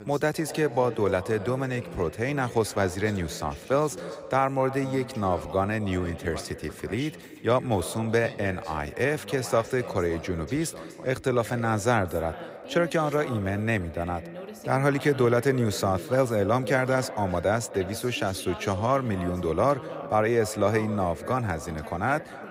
مدتی است که با دولت دومنیک پروتین نخست وزیر نیو ساوت ویلز در مورد یک ناوگان نیو اینترسیتی فلیت یا موسوم به NIF که ساخت کره جنوبی است اختلاف نظر دارد چرا که آن را ایمن نمی‌داند. در حالی که دولت نیو ولز اعلام کرده است آماده است 264 میلیون دلار برای اصلاح این ناوگان هزینه کند